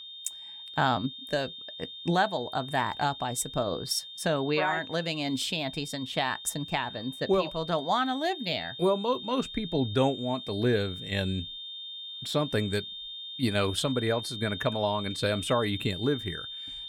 Um, the level of that up, I suppose. So we right. aren't living in shanties and shacks and cabins that well, people don't want to live near. Well, mo- most people don't want to live in something that you know, somebody else is going to come along and say, I'm sorry you can't live here.